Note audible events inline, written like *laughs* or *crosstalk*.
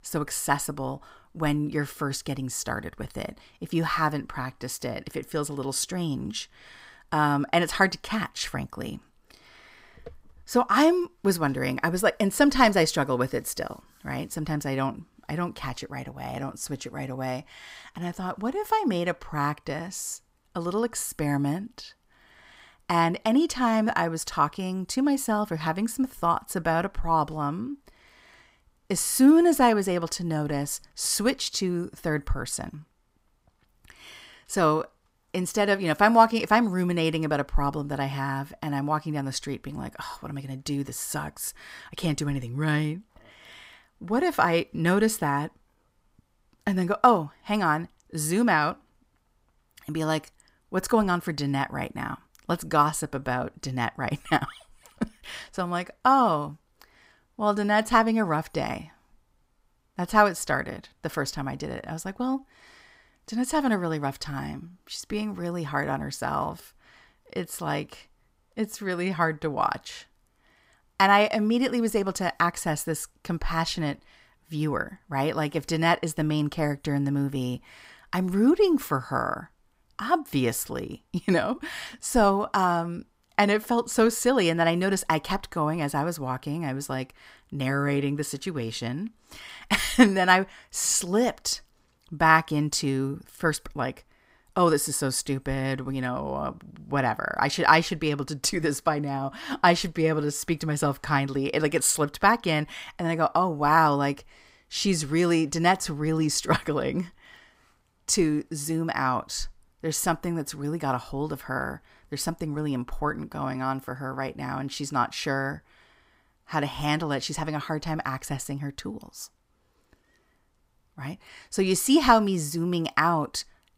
so accessible when you're first getting started with it. If you haven't practiced it, if it feels a little strange, um, and it's hard to catch, frankly. So I was wondering, I was like, and sometimes I struggle with it still, right? Sometimes I don't I don't catch it right away. I don't switch it right away. And I thought, what if I made a practice? A little experiment. And anytime I was talking to myself or having some thoughts about a problem, as soon as I was able to notice, switch to third person. So instead of, you know, if I'm walking, if I'm ruminating about a problem that I have and I'm walking down the street being like, oh, what am I going to do? This sucks. I can't do anything right. What if I notice that and then go, oh, hang on, zoom out and be like, What's going on for Danette right now? Let's gossip about Danette right now. *laughs* so I'm like, oh, well, Danette's having a rough day. That's how it started the first time I did it. I was like, well, Danette's having a really rough time. She's being really hard on herself. It's like, it's really hard to watch. And I immediately was able to access this compassionate viewer, right? Like, if Danette is the main character in the movie, I'm rooting for her obviously you know so um and it felt so silly and then i noticed i kept going as i was walking i was like narrating the situation and then i slipped back into first like oh this is so stupid you know uh, whatever i should i should be able to do this by now i should be able to speak to myself kindly it like it slipped back in and then i go oh wow like she's really Danette's really struggling to zoom out there's something that's really got a hold of her. There's something really important going on for her right now, and she's not sure how to handle it. She's having a hard time accessing her tools. Right? So, you see how me zooming out